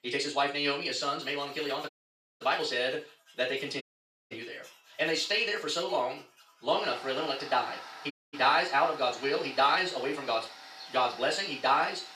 He takes his wife, Naomi, his sons, Malon and Kilion, but the Bible said that they continue there and they stay there for so long long enough for elimelech to die he dies out of god's will he dies away from god's god's blessing he dies